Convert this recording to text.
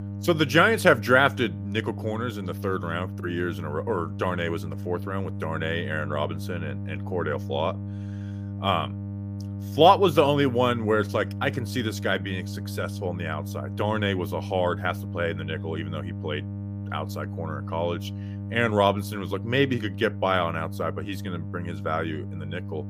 So the Giants have drafted nickel corners in the third round three years in a row, or Darnay was in the fourth round with Darnay, Aaron Robinson, and, and Cordell Flott. Um, flott was the only one where it's like i can see this guy being successful on the outside darnay was a hard has to play in the nickel even though he played outside corner in college aaron robinson was like maybe he could get by on outside but he's going to bring his value in the nickel